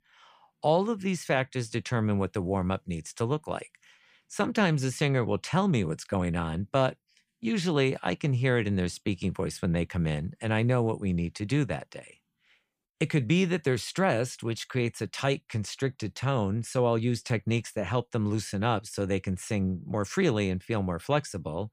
All of these factors determine what the warm up needs to look like. Sometimes the singer will tell me what's going on, but usually I can hear it in their speaking voice when they come in and I know what we need to do that day. It could be that they're stressed, which creates a tight, constricted tone, so I'll use techniques that help them loosen up so they can sing more freely and feel more flexible,